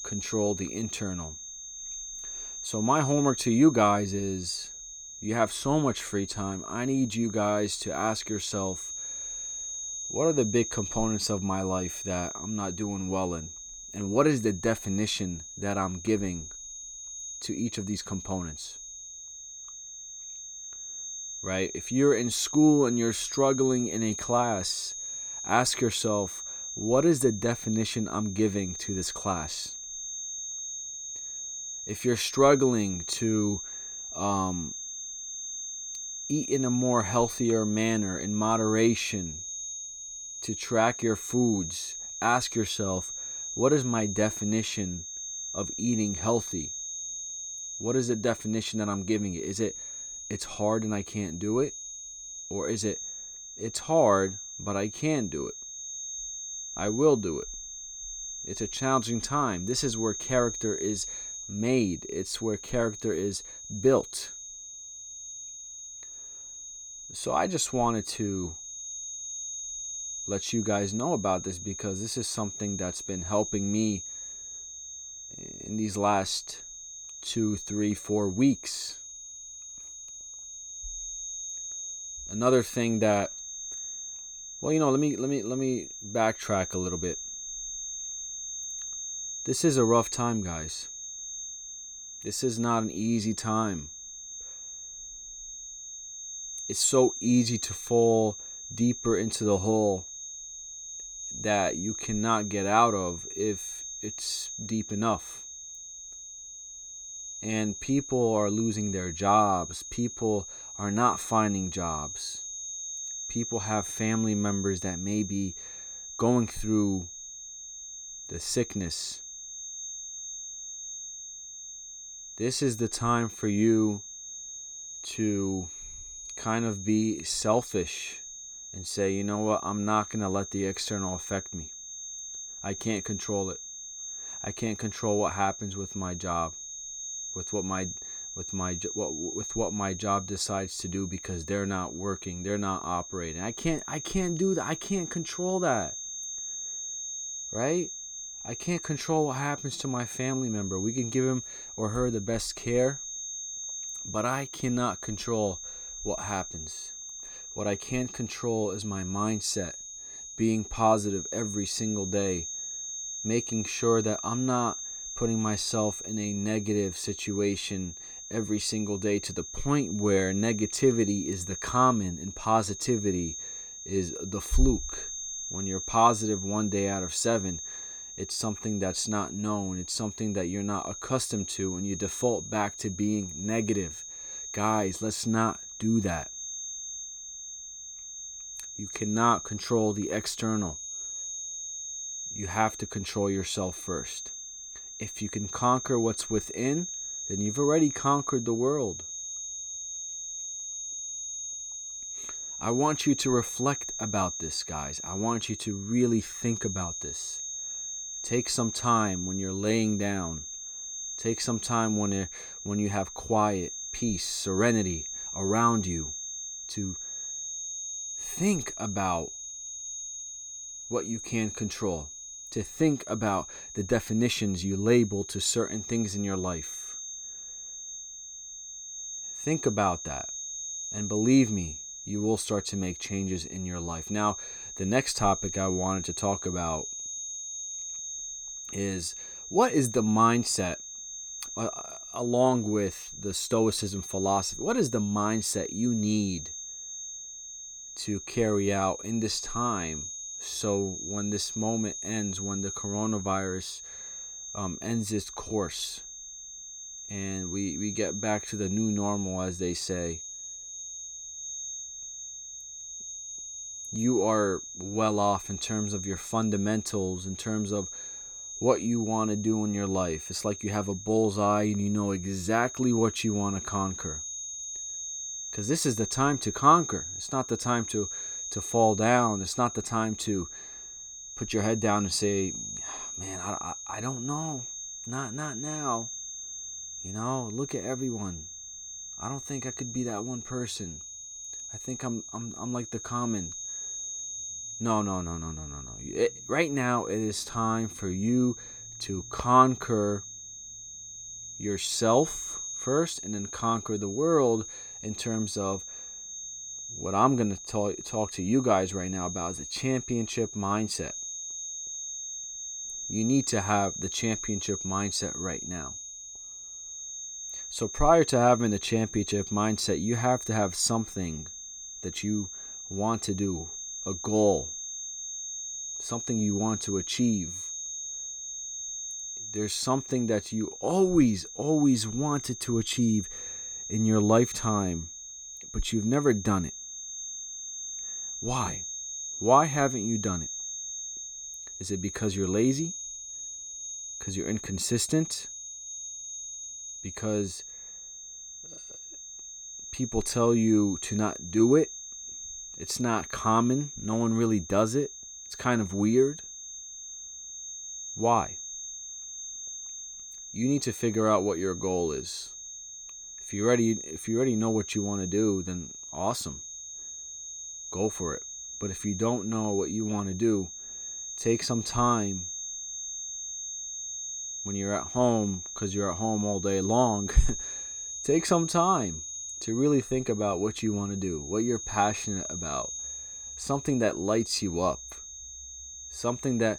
control the internal so my homework to you guys is you have so much free time. I need you guys to ask yourself what are the big components of my life that I'm not doing well in? And what is the definition that I'm giving to each of these components? Right? If you're in school and you're struggling in a class, ask yourself what is the definition I'm giving to this class? If you're struggling to, um, Eat in a more healthier manner, in moderation. To track your foods, ask yourself, what is my definition of eating healthy? What is the definition that I'm giving it? Is it, it's hard and I can't do it, or is it, it's hard but I can do it? I will do it. It's a challenging time. This is where character is made. It's where character is built so i just wanted to let you guys know about this because this is something that's been helping me in these last two three four weeks another thing that well you know let me let me let me backtrack a little bit this is a rough time guys this is not an easy time it's so easy to fall deeper into the hole that you cannot get out of if it's deep enough. And people are losing their jobs. People are not finding jobs. People have family members that may be going through the sickness. This is the time for you to kind of be selfish and say you know what I'm not gonna let the external affect me I can't control it I can't control what happens with my job with what my with my what with what my job decides to do because they're not working they're not operating I can't I can't do that I can't control that right I can't control what happens to my family member we can give him or her the best care but I cannot control. What happens? What I can't control is my mindset, being positive every single day, making sure that I'm not putting myself in a negative situation every single day to the point where negativity is the common and positivity is the fluke. When you're positive one day out of seven, it's something that's not known, it's something that you're not accustomed to, and you default back to being negative. Guys, let's not do that you cannot control the external you have to control yourself first if you can conquer what's within then you've already conquered the world i want you to reflect about this guys i want you to really think about this take some time when you're laying down take some time when it, when you have quiet peace serenity Around you to think about what you can control, to think about the definitions you label to certain things in your life. Think about that, and believe me, you will start to make changes in your life. Now, the next topic I wanted to talk about is what is the mindset? Uh, along with the stoicism philosophy, what is the mindset you need to carry out in this time? So when this moment ends, when the coronavirus um, ends its course, and we we get back to the new normal as they say. you are well off in terms of your fundamentals, in terms of, what you want to do in your life? It's like you have a bullseye, and you know exactly what you want to conquer. Cause this is the time to conquer. It's not the time to to fall down. It's not the time to put your head down and say, oh, "Man, I, I, I don't know." Not not now. You know, look at everyone. I don't think I could be that one person. I think I'm I'm I'm like the common. No, no, no, no, no, no, no. Right now, it is time for you to conquer yourself first, and then conquer the world. In terms of what I'm going to talk, talk to you guys right now about is the championship mindset. You need to have the championship mindset right now. So, prior to having the championship mindset, you have to have something that you want to do. A goal, something you want to achieve. There's something that you always, always wanted to achieve in your lifetime, but you've never done it. Why? Why haven't you done it? Is it because you're lazy? Because you're inconsistent? Because people tell you to not do it? It's not common no one really does it. It's kind of weird. why? you need to figure out what your goal is. If you' already if you already know what you want to do then awesome Go for it but if you don't know what you want to do take some time when you're at home because you're at home all day long take some time. To really think about what you want to do, what you're passionate about, something that lights you up, something that